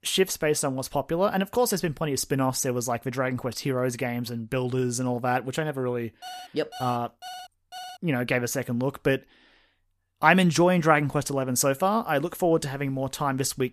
Shifts based on what's popular, and of course, there's been plenty of spin-offs There was like the Dragon Quest Heroes games and Builders and all that, which I never really, yep, uh, you know, gave a second look. But I'm enjoying Dragon Quest Eleven so far. I look forward to having more time this